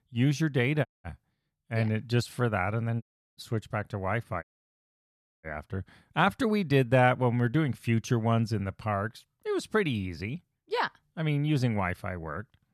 Use your data and yeah. it just for that and then switch back to Wi-Fi after. After we did that when we we're doing future ones in the parks. It was pretty easy. Yeah. I mean using Wi-Fi worked.